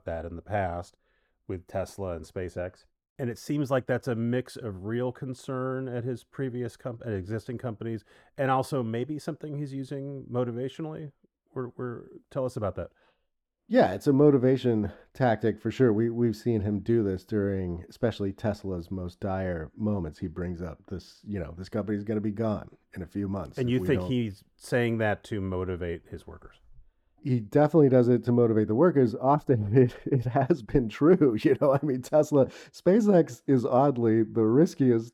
that in the past with Tesla and SpaceX," and it seems like that's a mix of real concern at his previous com- at existing companies, and also maybe something he's using motivationally. We're, we're tell us about that. Yeah, it's a motivation tactic for sure. We have seen him do this during especially Tesla's most dire moments. He brings up this, you know, this company's gonna be gone in a few months. And you think don't... he's saying that to motivate his workers? He definitely does it to motivate the workers. Often it, it has been true. You know, I mean, Tesla SpaceX is oddly the riskiest